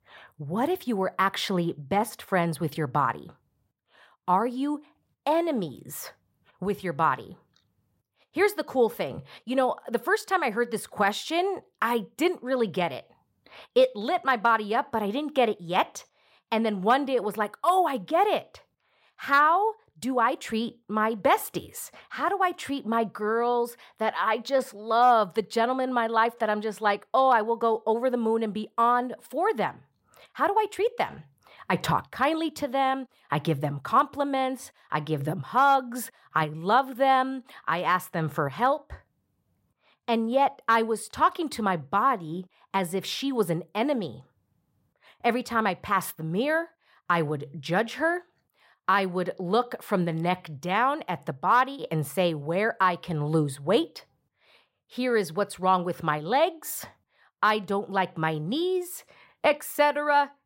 what if you were actually best friends with your body? Are you enemies with your body? Here's the cool thing. You know, the first time I heard this question, I didn't really get it. It lit my body up, but I didn't get it yet. And then one day it was like, oh, I get it. How do I treat my besties? How do I treat my girls that I just love, the gentlemen in my life that I'm just like, oh, I will go over the moon and be on for them? How do I treat them? I talk kindly to them. I give them compliments. I give them hugs. I love them. I ask them for help. And yet I was talking to my body as if she was an enemy. Every time I passed the mirror, I would judge her. I would look from the neck down at the body and say, where I can lose weight. Here is what's wrong with my legs. I don't like my knees, etc.,